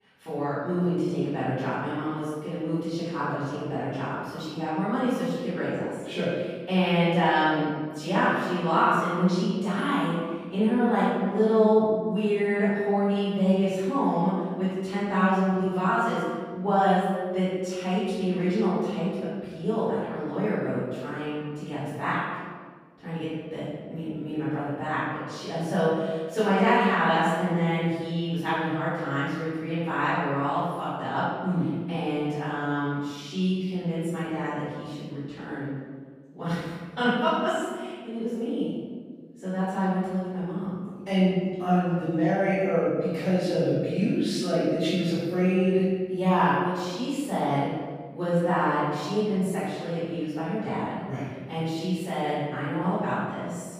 for moving to take a better job. My mom was gonna move to Chicago to take a better job so she could have more money so she could raise us. Sure. And um yeah, she lost. And when she died in her like little weird, hoardy Vegas home with ten thousand blue vases was the typed, the original typed appeal that her lawyer wrote trying to get us back trying to get the, me, me and my brother back but she, uh, so so my dad had us and then he was having a hard time so we were 3 and 5 we were all fucked up mm. and um, she convinced my dad that he should return one of, one of us and it was me so that's how I went to live with my mom and on the merit or because of abuse like that she was afraid yeah what she said was that she had been sexually abused by her dad? Right, and she said, "I know all about this